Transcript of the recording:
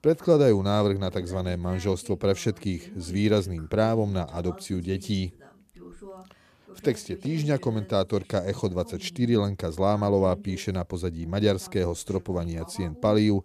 predkladajú návrh na tzv. manželstvo pre všetkých s výrazným právom na adopciu detí. V texte týždňa komentátorka Echo24 Lenka Zlámalová píše na pozadí maďarského stropovania cien paliu